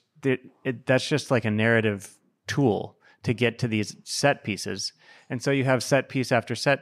it, it, that's just like a narrative tool to get to these set pieces. And so you have set piece after set